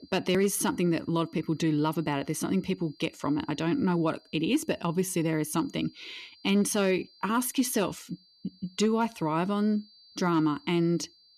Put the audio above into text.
but there is something that a lot of people do love about it there's something people get from it i don't know what it is but obviously there is something and so ask yourself do i thrive on drama and